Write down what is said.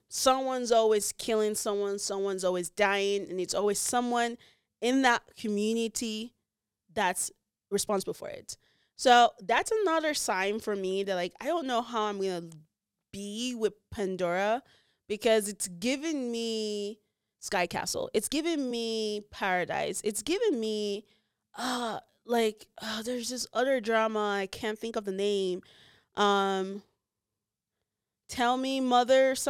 Someone's always killing someone. Someone's always dying, and it's always someone in that community that's responsible for it. So that's another sign for me that, like, I don't know how I'm gonna be with Pandora because it's given me. Sky Castle. It's given me paradise. It's given me, uh like uh, there's this other drama. I can't think of the name. Um, tell me, mother,